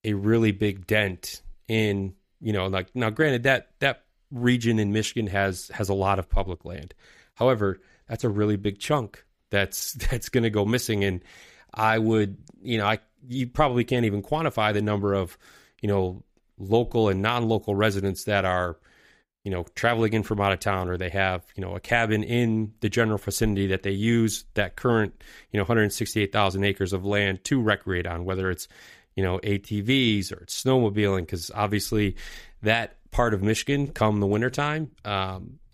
a really big dent in you know like now granted that that region in michigan has has a lot of public land however that's a really big chunk that's that's going to go missing and i would you know i you probably can't even quantify the number of you know local and non-local residents that are you know traveling in from out of town or they have you know a cabin in the general vicinity that they use that current you know 168000 acres of land to recreate on whether it's you know atvs or it's snowmobiling because obviously that part of michigan come the wintertime um